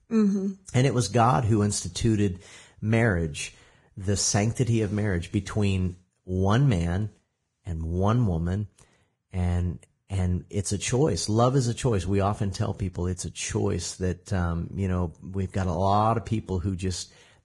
Mm-hmm. And it was God who instituted marriage, the sanctity of marriage between one man and one woman. And and it's a choice love is a choice we often tell people it's a choice that um, you know we've got a lot of people who just